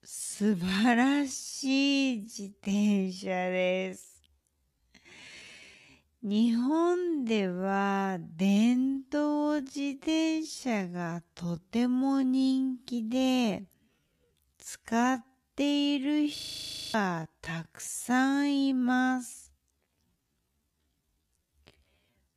素晴らしい自転車です。日本では電動自転車がとても人気で使っている人がたくさんいます